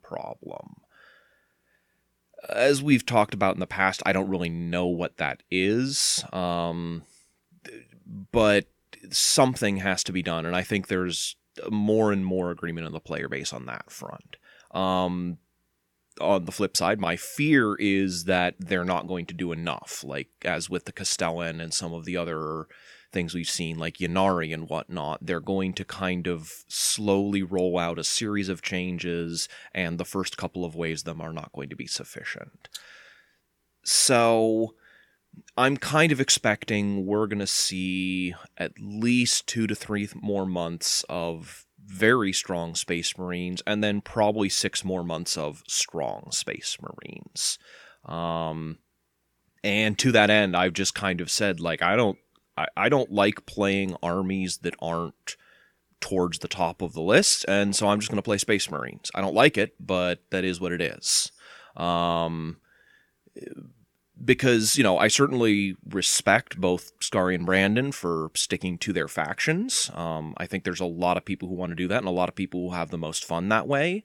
problem. As we've talked about in the past, I don't really know what that is, um, but something has to be done, and I think there's more and more agreement in the player base on that front. Um, on the flip side, my fear is that they're not going to do enough, like as with the Castellan and some of the other things we've seen like yanari and whatnot they're going to kind of slowly roll out a series of changes and the first couple of ways them are not going to be sufficient so i'm kind of expecting we're gonna see at least two to three more months of very strong space marines and then probably six more months of strong space marines um and to that end i've just kind of said like i don't I don't like playing armies that aren't towards the top of the list, and so I'm just going to play Space Marines. I don't like it, but that is what it is. Um, because, you know, I certainly respect both Scarry and Brandon for sticking to their factions. Um, I think there's a lot of people who want to do that, and a lot of people who have the most fun that way.